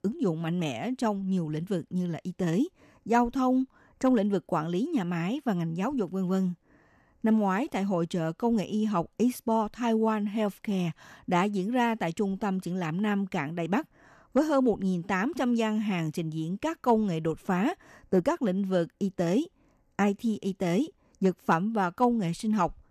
ứng dụng mạnh mẽ trong nhiều lĩnh vực như là y tế, giao thông, trong lĩnh vực quản lý nhà máy và ngành giáo dục v.v. năm ngoái tại hội trợ công nghệ y học expo taiwan healthcare đã diễn ra tại trung tâm triển lãm nam cảng đài bắc với hơn 1.800 gian hàng trình diễn các công nghệ đột phá từ các lĩnh vực y tế, it y tế, dược phẩm và công nghệ sinh học.